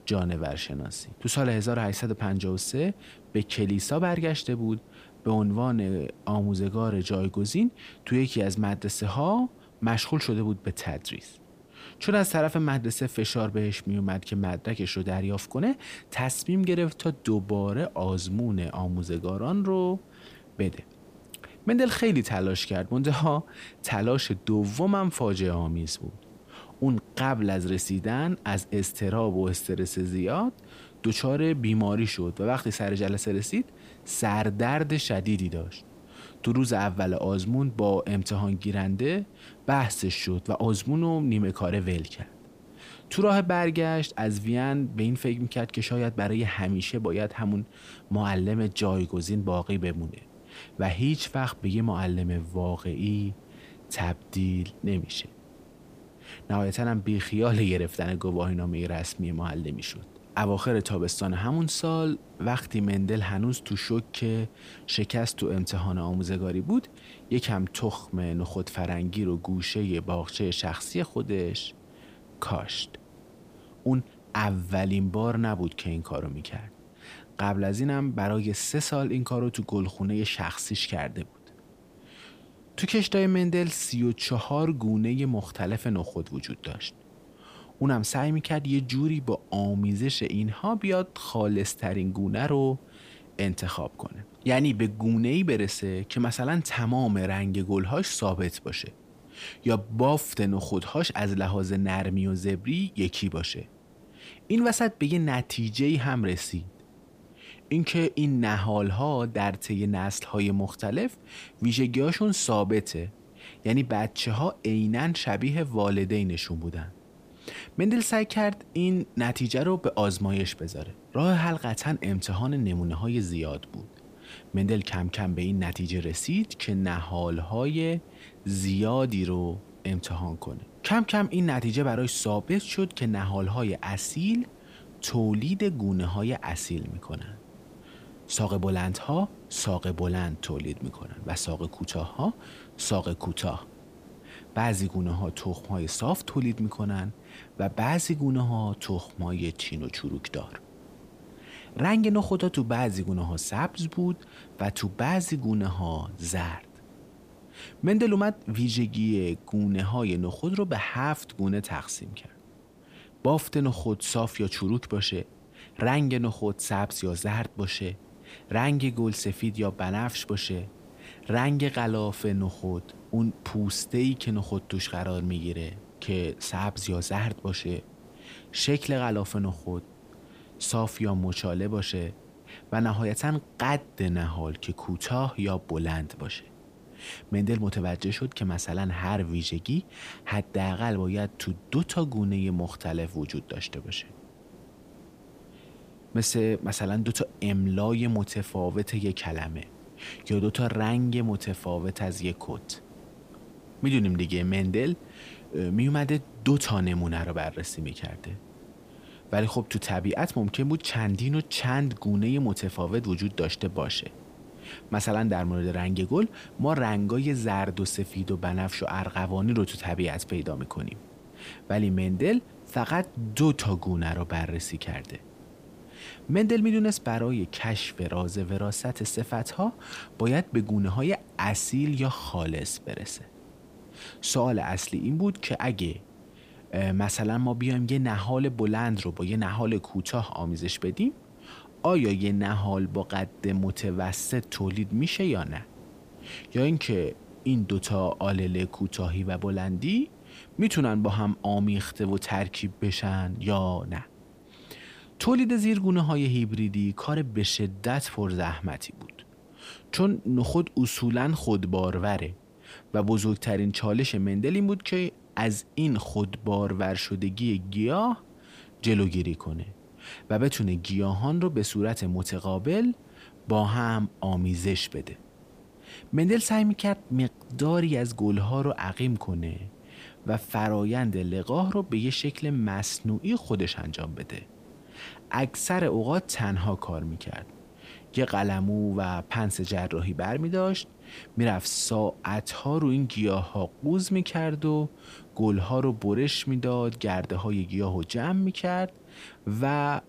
جانورشناسی. تو سال 1853 به کلیسا برگشته بود به عنوان آموزگار جایگزین تو یکی از مدرسه ها مشغول شده بود به تدریس. چون از طرف مدرسه فشار بهش میومد که مدرکش رو دریافت کنه تصمیم گرفت تا دوباره آزمون آموزگاران رو بده مندل خیلی تلاش کرد مونده ها تلاش دومم فاجعه آمیز بود اون قبل از رسیدن از استراب و استرس زیاد دچار بیماری شد و وقتی سر جلسه رسید سردرد شدیدی داشت دو روز اول آزمون با امتحان گیرنده بحث شد و آزمون رو نیمه کاره ول کرد. تو راه برگشت از وین به این فکر میکرد که شاید برای همیشه باید همون معلم جایگزین باقی بمونه و هیچ به یه معلم واقعی تبدیل نمیشه نهایتا هم بیخیال گرفتن گواهینامه رسمی معلمی شد اواخر تابستان همون سال وقتی مندل هنوز تو شک که شکست تو امتحان و آموزگاری بود یکم تخم نخود فرنگی رو گوشه باغچه شخصی خودش کاشت اون اولین بار نبود که این کارو میکرد قبل از اینم برای سه سال این کارو تو گلخونه شخصیش کرده بود تو کشتای مندل سی و چهار گونه مختلف نخود وجود داشت اونم سعی میکرد یه جوری با آمیزش اینها بیاد خالصترین گونه رو انتخاب کنه یعنی به گونه برسه که مثلا تمام رنگ گلهاش ثابت باشه یا بافت نخودهاش از لحاظ نرمی و زبری یکی باشه این وسط به یه نتیجه هم رسید اینکه این نهال این ها در طی نسل های مختلف ویژگیهاشون ثابته یعنی بچه ها اینن شبیه والدینشون بودن مندل سعی کرد این نتیجه رو به آزمایش بذاره. راه حل قطعا امتحان نمونه های زیاد بود. مندل کم کم به این نتیجه رسید که نحال های زیادی رو امتحان کنه. کم کم این نتیجه برای ثابت شد که نحال های اصیل تولید گونه های اصیل می ساق بلند ها ساق بلند تولید می و ساق کوتاه ها ساق کوتاه. بعضی گونه ها تخم صاف تولید میکنن و بعضی گونه ها چین و چروک دار. رنگ نخود ها تو بعضی گونه ها سبز بود و تو بعضی گونه ها زرد. مندل اومد ویژگی گونه های نخود رو به هفت گونه تقسیم کرد. بافت نخود صاف یا چروک باشه، رنگ نخود سبز یا زرد باشه، رنگ گل سفید یا بنفش باشه، رنگ غلاف نخود اون پوسته ای که نخود توش قرار میگیره که سبز یا زرد باشه شکل غلاف نخود صاف یا مچاله باشه و نهایتاً قد نهال که کوتاه یا بلند باشه مندل متوجه شد که مثلا هر ویژگی حداقل باید تو دو تا گونه مختلف وجود داشته باشه مثل مثلا دو تا املای متفاوت یک کلمه یا دو تا رنگ متفاوت از یک کت میدونیم دیگه مندل میومده دو تا نمونه رو بررسی میکرده ولی خب تو طبیعت ممکن بود چندین و چند گونه متفاوت وجود داشته باشه مثلا در مورد رنگ گل ما رنگای زرد و سفید و بنفش و ارغوانی رو تو طبیعت پیدا میکنیم ولی مندل فقط دو تا گونه رو بررسی کرده مندل میدونست برای کشف راز وراست صفت ها باید به گونه های اصیل یا خالص برسه سوال اصلی این بود که اگه مثلا ما بیایم یه نهال بلند رو با یه نهال کوتاه آمیزش بدیم آیا یه نهال با قد متوسط تولید میشه یا نه یا اینکه این دوتا آلل کوتاهی و بلندی میتونن با هم آمیخته و ترکیب بشن یا نه تولید زیرگونه های هیبریدی کار به شدت زحمتی بود چون نخود اصولا خودباروره و بزرگترین چالش مندل این بود که از این خودبارور شدگی گیاه جلوگیری کنه و بتونه گیاهان رو به صورت متقابل با هم آمیزش بده مندل سعی میکرد مقداری از گلها رو عقیم کنه و فرایند لقاح رو به یه شکل مصنوعی خودش انجام بده اکثر اوقات تنها کار میکرد یه قلمو و پنس جراحی بر می داشت می رفت ساعتها رو این گیاه ها قوز می کرد و گل ها رو برش می داد گرده های گیاه ها جمع می کرد و